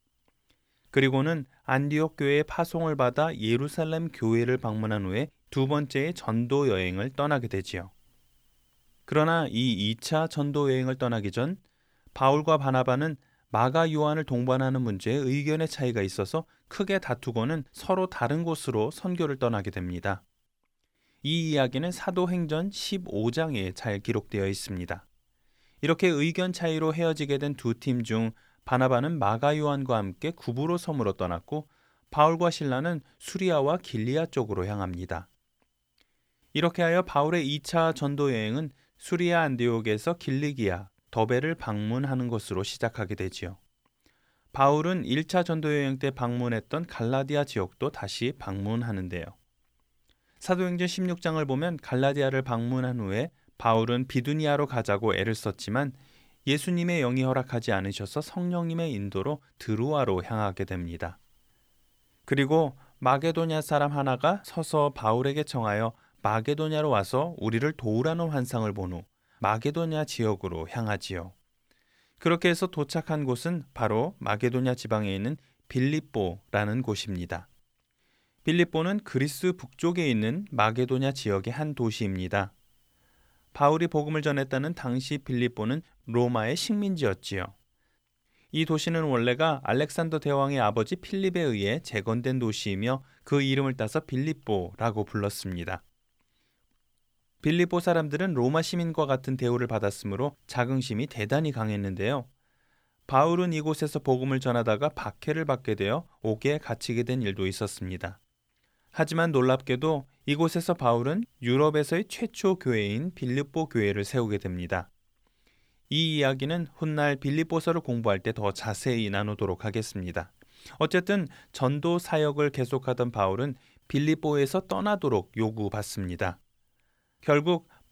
그리고는 안디옥교회에 파송을 받아 예루살렘 교회를 방문한 후에 두 번째의 전도 여행을 떠나게 되지요. 그러나 이 2차 전도 여행을 떠나기 전 바울과 바나바는 마가 요한을 동반하는 문제에 의견의 차이가 있어서 크게 다투고는 서로 다른 곳으로 선교를 떠나게 됩니다. 이 이야기는 사도 행전 15장에 잘 기록되어 있습니다. 이렇게 의견 차이로 헤어지게 된두팀중 바나바는 마가 요한과 함께 구부로 섬으로 떠났고 바울과 신라는 수리아와 길리아 쪽으로 향합니다. 이렇게 하여 바울의 2차 전도여행은 수리아 안디옥에서 길리기아 더베를 방문하는 것으로 시작하게 되지요. 바울은 1차 전도여행 때 방문했던 갈라디아 지역도 다시 방문하는데요. 사도행전 16장을 보면 갈라디아를 방문한 후에 바울은 비두니아로 가자고 애를 썼지만 예수님의 영이 허락하지 않으셔서 성령님의 인도로 드루아로 향하게 됩니다. 그리고 마게도냐 사람 하나가 서서 바울에게 청하여 마게도냐로 와서 우리를 도우라는 환상을 본후 마게도냐 지역으로 향하지요. 그렇게 해서 도착한 곳은 바로 마게도냐 지방에 있는 빌립보라는 곳입니다. 빌립보는 그리스 북쪽에 있는 마게도냐 지역의 한 도시입니다. 바울이 복음을 전했다는 당시 빌립보는 로마의 식민지였지요. 이 도시는 원래가 알렉산더 대왕의 아버지 필립에 의해 재건된 도시이며 그 이름을 따서 빌립보라고 불렀습니다. 빌리보 사람들은 로마 시민과 같은 대우를 받았으므로 자긍심이 대단히 강했는데요. 바울은 이곳에서 복음을 전하다가 박해를 받게 되어 오게 갇히게 된 일도 있었습니다. 하지만 놀랍게도 이곳에서 바울은 유럽에서의 최초 교회인 빌리보 교회를 세우게 됩니다. 이 이야기는 훗날 빌리보서를 공부할 때더 자세히 나누도록 하겠습니다. 어쨌든 전도 사역을 계속하던 바울은 빌리보에서 떠나도록 요구 받습니다. 결국,